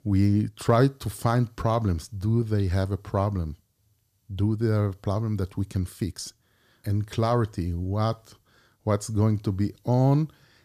We tried to find problems. Do they have a problem? Do they have a problem that we can fix? And clarity what what's going to be on?